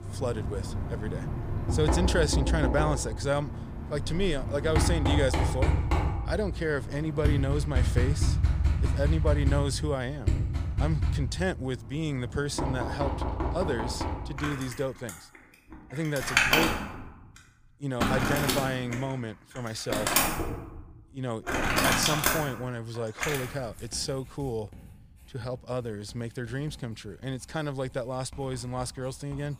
flooded with every day. So it's interesting trying to balance that cuz I'm like to me, like I was saying to you guys before, I don't care if anybody knows my face, if anybody knows who I am. I'm content with being the person that helped others to do these dope things i think that's a great you know identifying moment for myself you know at, at some point when i was like holy cow it's so cool to help others make their dreams come true and it's kind of like that lost boys and lost girls thing again